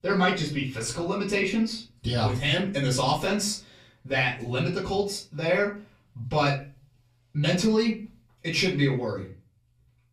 There might just be physical limitations yeah. with him and this offense that limit the Colts there, but mentally, it shouldn't be a worry.